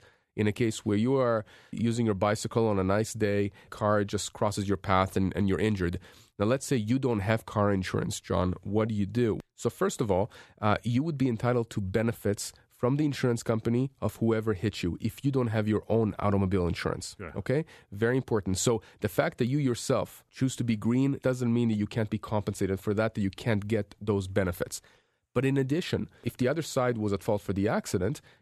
in a case where you are using your bicycle on a nice day car just crosses your path and, and you're injured now let's say you don't have car insurance john what do you do so first of all uh, you would be entitled to benefits from the insurance company of whoever hit you if you don't have your own automobile insurance yeah. okay very important so the fact that you yourself choose to be green doesn't mean that you can't be compensated for that that you can't get those benefits but in addition if the other side was at fault for the accident